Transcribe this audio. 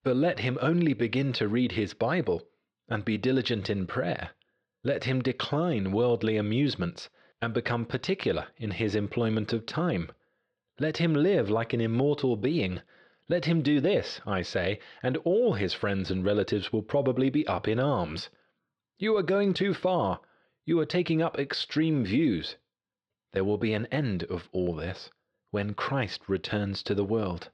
But let him only begin to read his Bible. And be diligent in prayer. Let him decline worldly amusements and become particular in his employment of time. Let him live like an immortal being. Let him do this, I say, and all his friends and relatives will probably be up in arms. You are going too far. You are taking up extreme views. There will be an end of all this when Christ returns to the world.